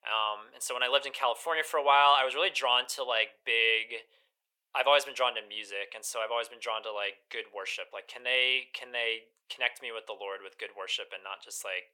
Um, and so, when I lived in California for a while, I was really drawn to like big. I've always been drawn to music, and so I've always been drawn to like good worship. Like, can they can they connect me with the Lord with good worship and not just like